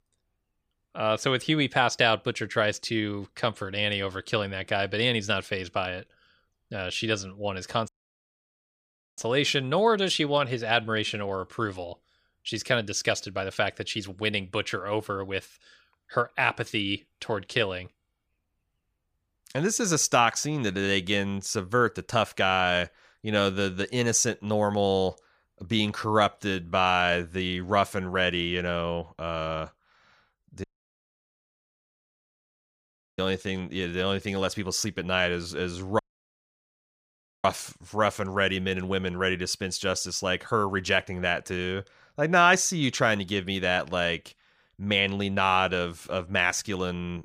uh so with Huey passed out butcher tries to comfort Annie over killing that guy but Annie's not phased by it uh she doesn't want his consolation nor does she want his admiration or approval she's kind of disgusted by the fact that she's winning butcher over with her apathy toward killing and this is a stock scene that they again subvert the tough guy, you know, the the innocent normal being corrupted by the rough and ready, you know. Uh, the only thing, yeah, the only thing that lets people sleep at night is, is rough, rough and ready men and women ready to dispense justice. Like her rejecting that too. Like, no, nah, I see you trying to give me that like manly nod of of masculine